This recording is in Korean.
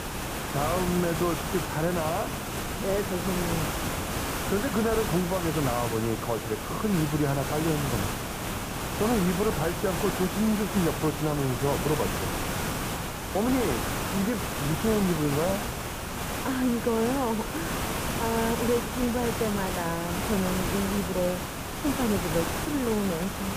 다음에도 숙제 잘해놔. 네, 선생님. 그런데 그날은 공부방에서 나와보니 거실에 큰 이불이 하나 깔려있는 겁니다. 저는 이불을 밟지 않고 조심조심 옆으로 지나면서 물어봤죠. 어머니, 이게 무슨 이불인가요? 아 이거요. 아 우리 아기 공부할 때마다 저는 이 이불에 손바느질로 수를 놓으면서